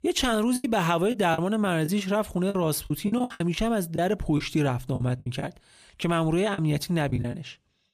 یه چند روزی به هوای درمان مرزیش رفت خونه راسپوتین و همیشه هم از در پشتی رفت آمد میکرد که مأموره امنیتی نبیننش